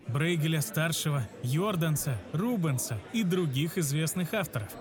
Брейгеля-старшего, Йорданса, Рубенса и других известных авторов.